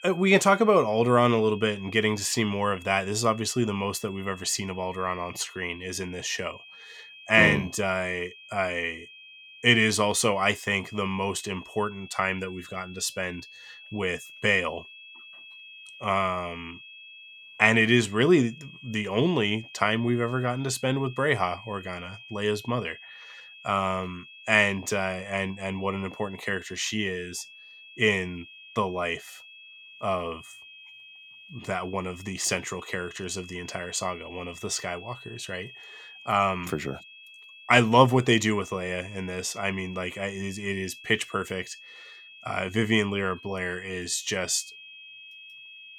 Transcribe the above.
we can talk about Alderaan a little bit and getting to see more of that. This is obviously the most that we've ever seen of Alderaan on screen is in this show, mm. and uh, I, it is also I think the most important time that we've gotten to spend with Bail. Um, and it is really the only time we've ever gotten to spend with Breha Organa, Leia's mother. Um. And uh, and and what an important character she is in the life of that one of the central characters of the entire saga, one of the Skywalkers, right? Um, For sure. I love what they do with Leia in this. I mean, like I, it, is, it is pitch perfect. Uh, Vivian Lear Blair is